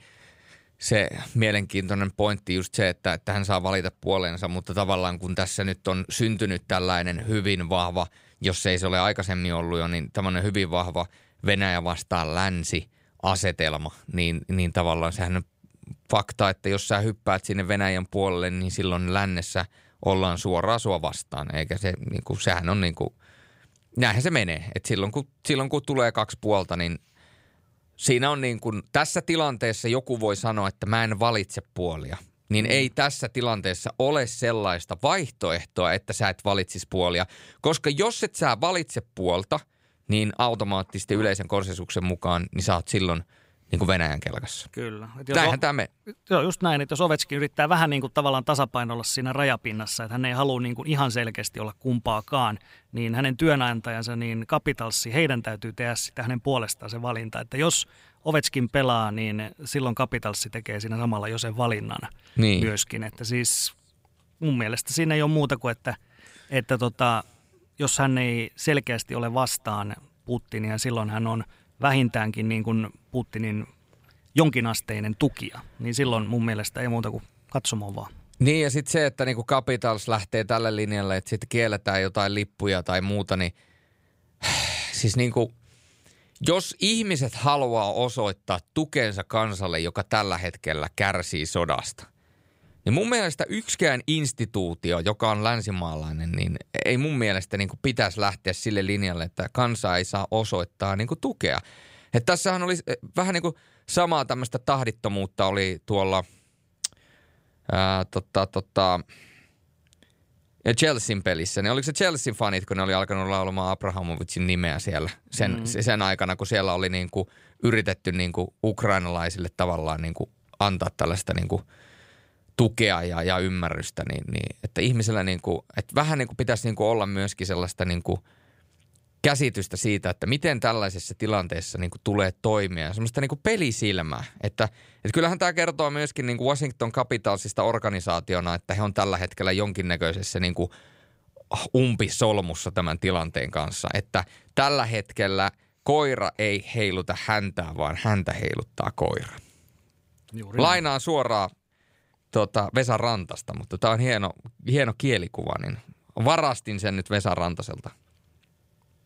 se mielenkiintoinen pointti just se, että, että hän saa valita puolensa, Mutta tavallaan kun tässä nyt on syntynyt tällainen hyvin vahva, jos se ei se ole aikaisemmin ollut jo, niin tämmöinen hyvin vahva Venäjä vastaan länsi asetelma, niin, niin, tavallaan sehän on fakta, että jos sä hyppäät sinne Venäjän puolelle, niin silloin lännessä ollaan suoraa sua vastaan, eikä se, niin kuin, sehän on niin kuin, näinhän se menee, että silloin kun, silloin kun, tulee kaksi puolta, niin siinä on niin kuin, tässä tilanteessa joku voi sanoa, että mä en valitse puolia, niin ei tässä tilanteessa ole sellaista vaihtoehtoa, että sä et valitsisi puolia, koska jos et sä valitse puolta, niin automaattisesti yleisen korsesuksen mukaan, niin saat silloin niin kuin Venäjän kelkassa. Kyllä. Jos Tämähän tämä me... Joo, just näin, että jos Ovechkin yrittää vähän niin kuin tavallaan tasapainolla siinä rajapinnassa, että hän ei halua niin ihan selkeästi olla kumpaakaan, niin hänen työnantajansa, niin kapitalsi, heidän täytyy tehdä sitä hänen puolestaan se valinta, että jos... Ovetskin pelaa, niin silloin kapitalsi tekee siinä samalla jo sen valinnan niin. myöskin. Että siis mun mielestä siinä ei ole muuta kuin, että, että tota, jos hän ei selkeästi ole vastaan Putinia, silloin hän on vähintäänkin niin kuin Putinin jonkinasteinen tukija, niin silloin mun mielestä ei muuta kuin katsomaan vaan. Niin ja sitten se, että Capitals niinku lähtee tällä linjalle, että sitten kielletään jotain lippuja tai muuta, niin siis niinku, jos ihmiset haluaa osoittaa tukensa kansalle, joka tällä hetkellä kärsii sodasta, niin mun mielestä yksikään instituutio, joka on länsimaalainen, niin ei mun mielestä niin pitäisi lähteä sille linjalle, että kansa ei saa osoittaa niin kuin tukea. Että tässähän oli vähän niin kuin samaa tämmöistä tahdittomuutta oli tuolla ää, tota, tota, ja pelissä. Niin oliko se Chelsean fanit, kun ne oli alkanut laulamaan Abrahamovicin nimeä siellä sen, mm. sen, aikana, kun siellä oli niin kuin yritetty niin kuin ukrainalaisille tavallaan niin kuin antaa tällaista... Niin kuin tukea ja, ja ymmärrystä, niin, niin, että ihmisellä niin kuin, että vähän niin pitäisi niin olla myöskin sellaista niin käsitystä siitä, että miten tällaisessa tilanteessa niin tulee toimia. Semmoista niin pelisilmää, että, että, kyllähän tämä kertoo myöskin niin Washington Capitalsista organisaationa, että he on tällä hetkellä jonkinnäköisessä niin umpisolmussa tämän tilanteen kanssa, että tällä hetkellä koira ei heiluta häntää, vaan häntä heiluttaa koira. Lainaan suoraan tuota Vesa Rantasta, mutta tämä on hieno, hieno, kielikuva, niin varastin sen nyt Vesa Rantaselta